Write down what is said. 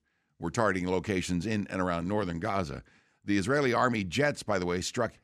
were targeting locations in and around northern Gaza. The Israeli army jets, by the way, struck